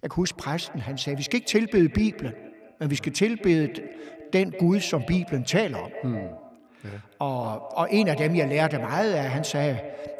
Jeg kan huske præsten, han sagde, vi skal ikke tilbede Bibelen, men vi skal tilbede den Gud, som Bibelen taler om. Ja. Og, og, en af dem, jeg lærte meget af, han sagde,